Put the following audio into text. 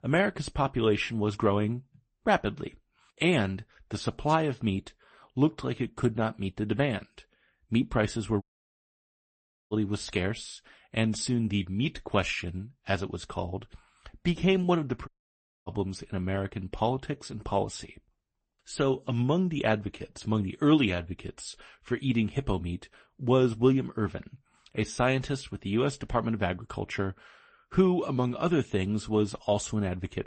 America's population was growing rapidly, and the supply of meat looked like it could not meet the demand. Meat prices were availability was scarce, and soon the meat question, as it was called, became one of the prevailing problems in American politics and policy. So among the advocates, among the early advocates for eating hippo meat was William Irvin, a scientist with the U.S. Department of Agriculture, who, among other things, was also an